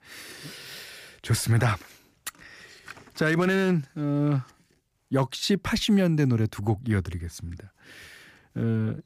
좋습니다. 자 이번에는. 어... 역시 80년대 노래 두곡 이어드리겠습니다. 어,